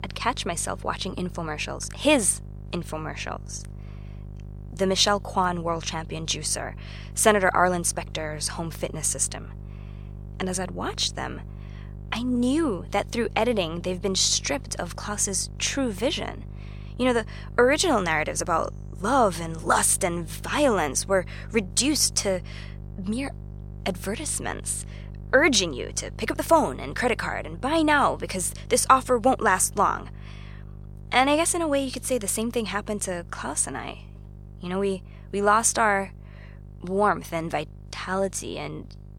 I'd catch myself watching infomercials—his infomercials—the Michelle Kwan World Champion Juicer, Senator Arlen Specter's Home Fitness System—and as I'd watched them, I knew that through editing, they've been stripped of Klaus's true vision. You know, the original narratives about love and lust and violence were reduced to mere advertisements urging you to pick up the phone and credit card and buy now because this offer won't last long. And I guess in a way you could say the same thing happened to Klaus and I. You know, we, we lost our warmth and vitality and